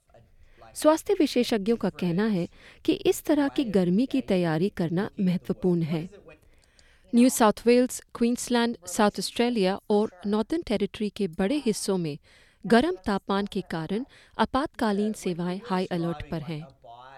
स्वास्थ्य विशेषज्ञों का कहना है कि इस तरह की गर्मी की तैयारी करना महत्वपूर्ण है new south Wales Queensland south Australia और नॉर्दर्न टेरिटरी के बड़े हिस्सों में गर्म तापमान के कारण आपातकालीन सेवाएं हाई अलर्ट पर हैं